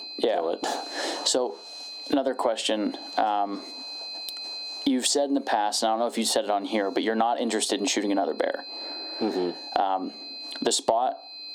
yeah. kill it. so, another question um, you've said in the past, and I don't know if you said it on here, but you're not interested in shooting another bear. Mm-hmm. Um, the spot